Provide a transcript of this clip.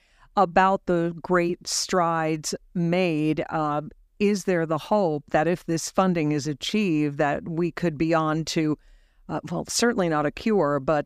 about the great strides made. Uh, is there the hope that if this funding is achieved that we could be on to uh, well certainly not a cure